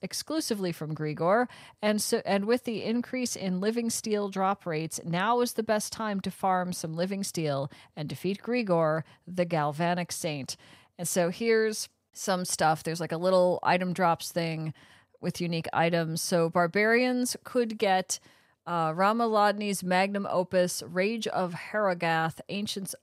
exclusively from Grigor and so and with the increase in living steel drop rates, now is the best time to farm some living steel and defeat Grigor, the Galvanic Saint. And so here's some stuff. There's like a little item drops thing with unique items. So barbarians could get uh, Ramaladni's magnum opus: Rage of Haragath, Ancient's